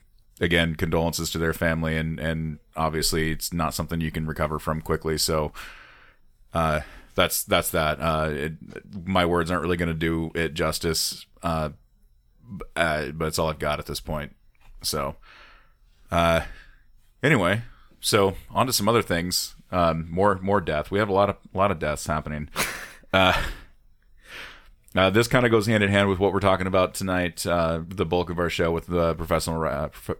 again, condolences to their family and, and obviously it's not something you can recover from quickly. so uh, that's that's that. Uh, it, my words aren't really gonna do it justice uh, b- uh, but it's all I've got at this point. So uh, anyway, so on to some other things. Um, more, more death. We have a lot of, a lot of deaths happening. Now, uh, uh, this kind of goes hand in hand with what we're talking about tonight. Uh, the bulk of our show with the